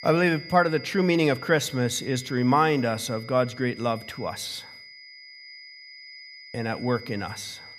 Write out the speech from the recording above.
i believe part of the true meaning of christmas is to remind us of god's great love to us and at work in us.